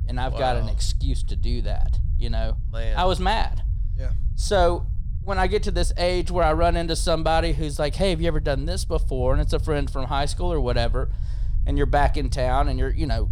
and I've wow. got an excuse to do that." You know? Man. I was mad. Yeah. So when I get to this age where I run into somebody who's like, "Hey, have you ever done this before?" and it's a friend from high school or whatever, and you're back in town and you're, you know,